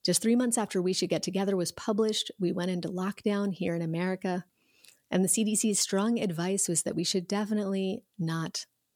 Just three months after We Should Get Together was published, we went into lockdown here in America. And the CDC's strong advice was that we should definitely not